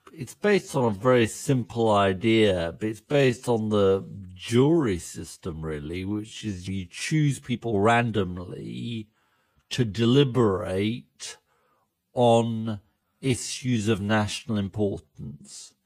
it's based on a very simple idea, but it's based on the jury system, really, which is you choose people randomly to deliberate on issues of national importance.